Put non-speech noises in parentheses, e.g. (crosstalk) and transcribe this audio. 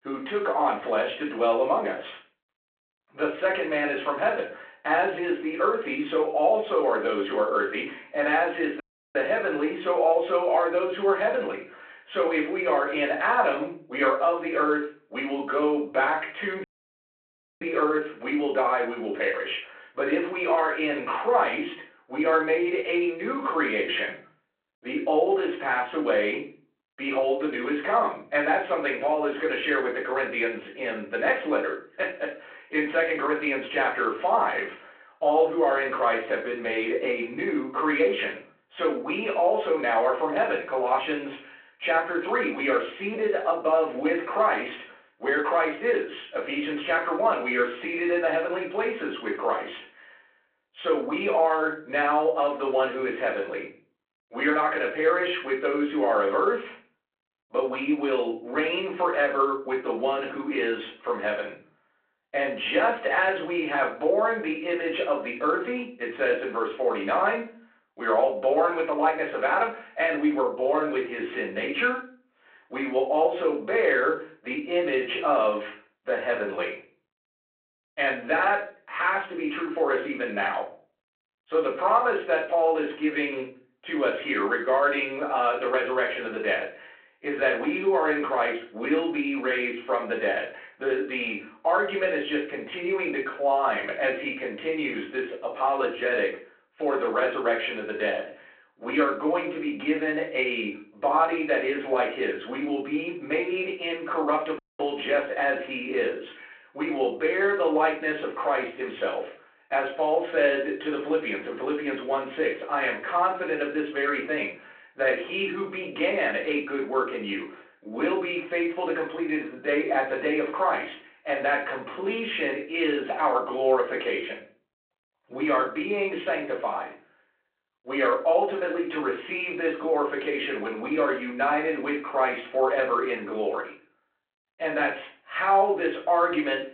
who took on flesh to dwell among us. The second man is from heaven. As is the earthy, so also are those who are earthy. And as is the heavenly, so also are those who are heavenly. So if we are in Adam, we are of the earth. We will go back to the earth. We will die. We will perish. But if we are in Christ, we are made a new creation. The old is passed away. Behold the new is come and that's something Paul is going to share with the Corinthians in the next letter (laughs) in 2 Corinthians chapter 5 all who are in Christ have been made a new creation so we also now are from heaven colossians chapter 3 we are seated above with Christ where Christ is ephesians chapter 1 we are seated in the heavenly places with Christ so we are now of the one who is heavenly we are not going to perish with those who are of earth but we will reign forever with the one who is from heaven. And just as we have borne the image of the earthy, it says in verse 49, we are all born with the likeness of Adam, and we were born with his sin nature, we will also bear the image of the heavenly. And that has to be true for us even now. So the promise that Paul is giving to us here regarding uh, the resurrection of the dead. Is that we who are in Christ will be raised from the dead. The, the argument is just continuing to climb as he continues this apologetic for the resurrection of the dead. We are going to be given a body that is like his. We will be made incorruptible just as he is. We will bear the likeness of Christ himself as paul said to the philippians in philippians 1.6, i am confident of this very thing, that he who began a good work in you will be faithful to complete it at the day of christ, and that completion is our glorification. we are being sanctified. we are ultimately to receive this glorification when we are united with christ forever in glory. And that's how this argument